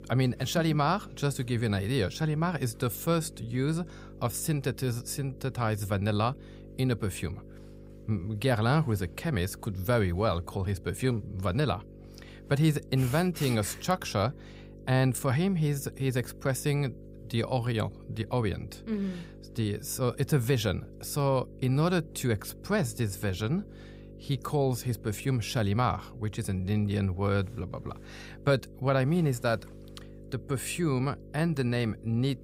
I mean, and Shalimar. Just to give you an idea, Chalimar is the first use of synthesized vanilla in a perfume. Guerlain, who is a chemist, could very well call his perfume vanilla, but he's inventing a structure, and for him, he's he's expressing the Orient, the Orient. Mm-hmm. The, so it's a vision. So in order to express this vision. He calls his perfume Shalimar, which is an Indian word. Blah blah blah. But what I mean is that the perfume and the name need